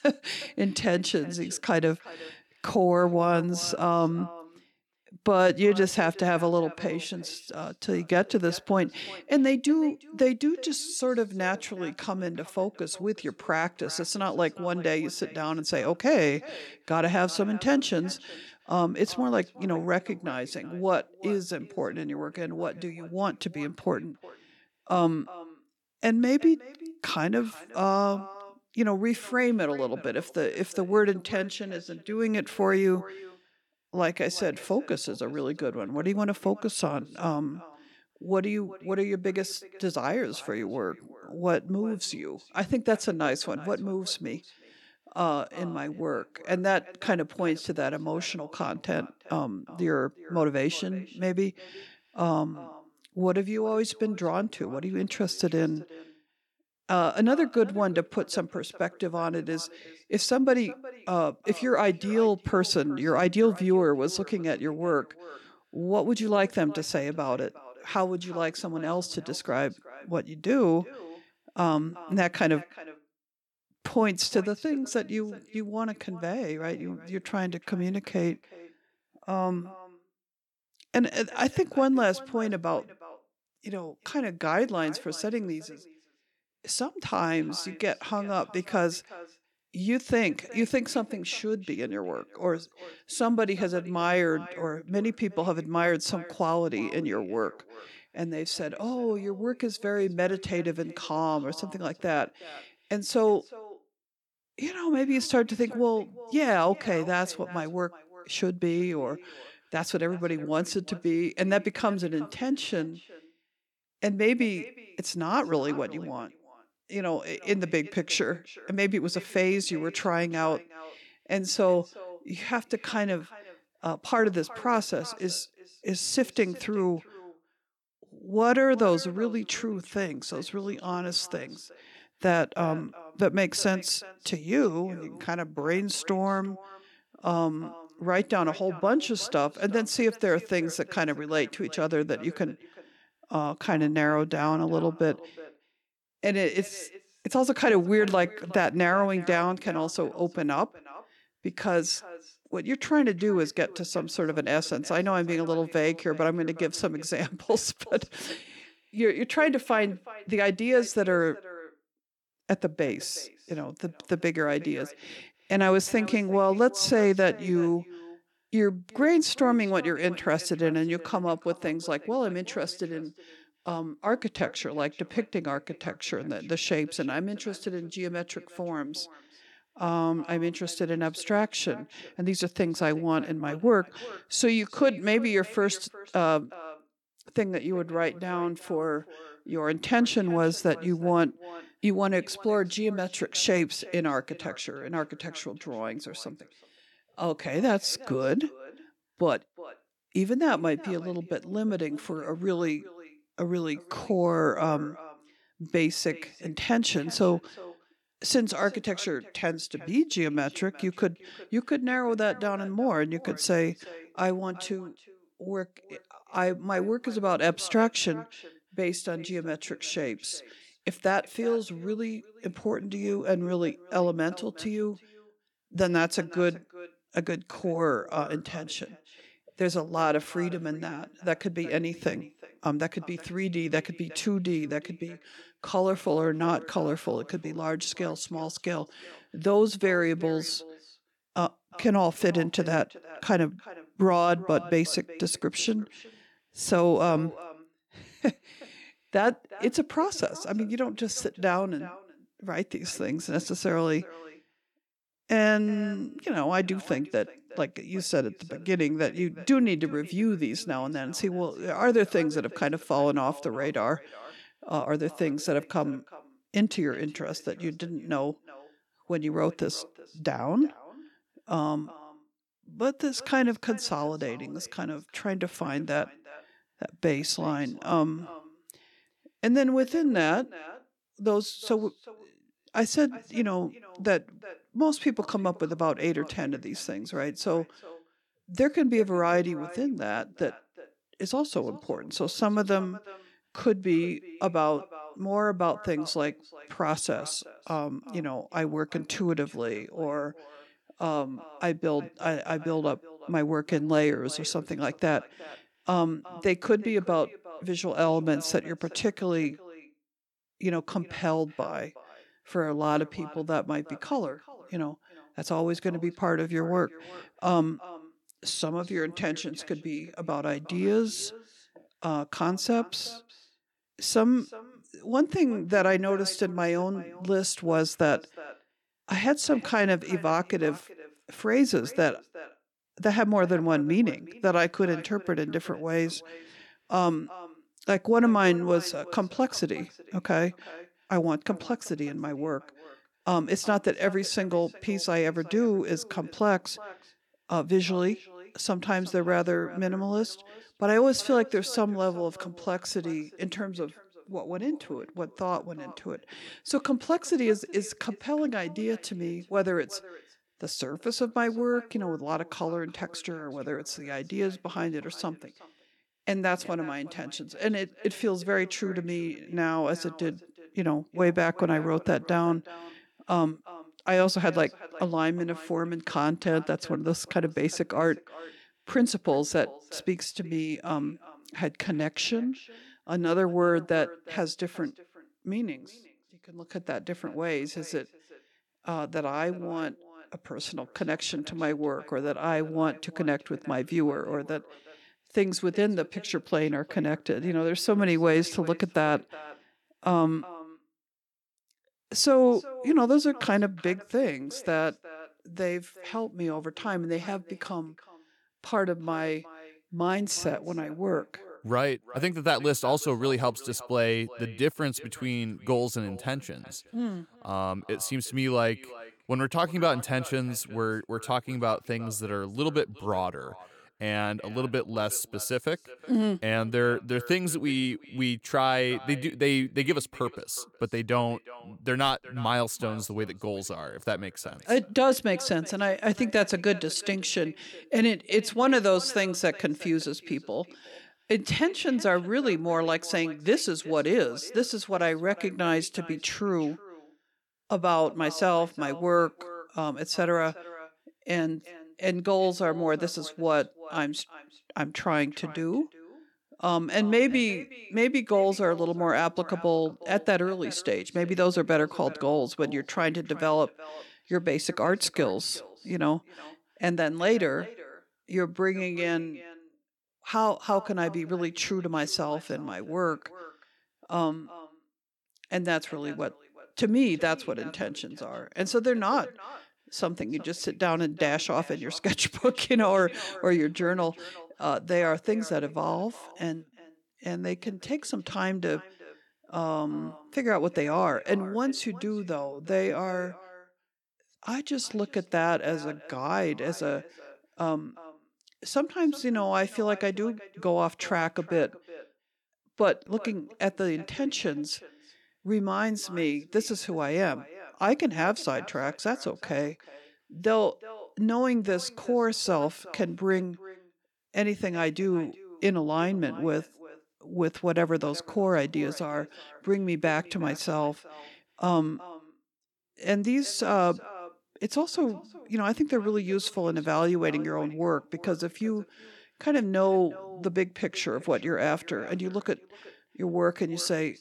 intentions these kind of core ones um but you just have to have a little patience uh, till you get to this point point. and they do they do just sort of naturally come into focus with your practice it's not like one day you sit down and say okay got to have some intentions um, it's more like you know recognizing what is important in your work and what do you want to be important um, and maybe kind of uh, you know reframe it a little bit if the if the word intention isn't doing it for you like I said, focus is a really good one. What do you want to focus on? Um, what do you? What are your biggest desires for your work? What moves you? I think that's a nice one. What moves me uh, in my work? And that kind of points to that emotional content, um, your motivation, maybe. Um, what have you always been drawn to? What are you interested in? Uh, another good one to put some perspective on it is if somebody. Uh, if your ideal person, your ideal viewer, was looking at your work, what would you like them to say about it? How would you like someone else to describe what you do? Um, and That kind of points to the things that you you want to convey, right? You you're trying to communicate. Um, and I think one last point about, you know, kind of guidelines for setting these is sometimes you get hung up because. You think, you think something should be in your work, or somebody has admired, or many people have admired some quality in your work. And they've said, Oh, your work is very meditative and calm, or something like that. And so, you know, maybe you start to think, Well, yeah, okay, that's what my work should be, or that's what everybody wants it to be. And that becomes an intention. And maybe it's not really what you want, you know, in the big picture. And maybe it was a phase you were trying out and so you have to kind of uh, part of this process is is sifting through what are those really true things those really honest things that um, that make sense to you and you can kind of brainstorm um, write down a whole bunch of stuff and then see if there are things that kind of relate to each other that you can uh, kind of narrow down a little bit and it, it's it's also kind of weird like that narrowing down can also open up because what you're trying to do is get to some sort of an essence. I know I'm being a little vague here, but I'm going to give some examples. but you're you're trying to find the ideas that are at the base, you know, the the bigger ideas. And I was thinking, well, let's say that you you're brainstorming what you're interested in and you come up with things like, "Well, I'm interested in um, architecture like depicting architecture and the, the shapes and I'm interested in geometric forms. Um, I'm interested in abstraction and these are things I want in my work. So you could maybe your first uh, thing that you would write down for your intention was that you want you want to explore geometric shapes in architecture, in architectural drawings or something. Okay, that's good. but even that might be a little bit limiting for a really, a really core, um, basic intention. So, since architecture tends to be geometric, you could you could narrow that down and more. And you could say, I want to work. I my work is about abstraction, based on geometric shapes. If that feels really important to you and really elemental to you, then that's a good a good core uh, intention. There's a lot of freedom in that. That could be anything. Um, that could be 3d that could be 2d that could be colorful or not colorful it could be large scale small scale those variables uh, can all fit into that kind of broad but basic description so um, that it's a process i mean you don't just sit down and write these things necessarily and you know i do think that like you said at the beginning, that you do need to review these now and then, and see. Well, are there things that have kind of fallen off the radar? Uh, are there things that have come into your interest that you didn't know when you wrote this down? Um, but this kind of consolidating, this kind of trying to find that that baseline, um, and then within that, those. So I said, you know that. Most people come up with about eight or 10 of these things, right? So there can be a variety within that that is also important. So some of them could be about more about things like process. Um, you know, I work intuitively or um, I, build, I, I build up my work in layers or something like that. Um, they could be about visual elements that you're particularly, you know, compelled by. For a lot of people, that might be color. You know, that's always going to be part of your work. Um, some of your intentions could be about ideas, uh, concepts. Some, one thing that I noticed in my own list was that I had some kind of evocative phrases that that had more than one meaning that I could interpret in different ways. Um, like one of mine was uh, complexity. Okay, I want complexity in my work. Um, it's not that every single piece I ever do is complex uh, visually. Sometimes they're rather minimalist. But I always feel like there's some level of complexity in terms of what went into it, what thought went into it. So, complexity is, is a compelling idea to me, whether it's the surface of my work, you know, with a lot of color and texture, or whether it's the ideas behind it or something. And that's one of my intentions. And it, it feels very true to me now, as it did, you know, way back when I wrote that down. Um, I also had like alignment of form and content. That's one of those kind of basic art principles that speaks to me. Um, had connection, another word that has different meanings. You can look at that different ways. Is it uh, that I want a personal connection to my work, or that I want to connect with my viewer, or that things within the picture plane are connected? You know, there's so many ways to look at that. Um, so you know those are kind of big things that they've helped me over time, and they have become part of my mindset when I work. right. I think that that list also really helps display the difference between goals and intentions. Mm. Um, it seems to me like when we're talking about intentions we're we're talking about things that are a little bit broader and a little bit less specific mm-hmm. and they're they're things that we we try they do they they give us purpose, but they don't they're not milestones the way that goals are if that makes sense it does make sense and i, I think that's a good distinction and it, it's one of those things that confuses people intentions are really more like saying this is what is this is what i recognize to be true about myself my work um, etc and and goals are more this is what i'm i'm trying to do um, and maybe maybe goals are a little more applicable at that early stage maybe those are better called goals when you're trying to develop your basic art skills you know and then later you're bringing in how how can i be really true to myself and my work um and that's really what to me that's what intentions are and so they're not something you just sit down and dash off in your sketchbook you know or or your journal uh they are things that evolve and and they can take some time to um, figure out what they are. And once you do, though, they are. I just look at that as a guide. As a um, sometimes, you know, I feel like I do go off track a bit. But looking at the intentions reminds me this is who I am. I can have side tracks. That's okay. they knowing this core self can bring anything I do in alignment with with whatever those core ideas are bring me back to myself um, and these uh, it's also you know i think they're really useful in evaluating your own work because if you kind of know the big picture of what you're after and you look at your work and you say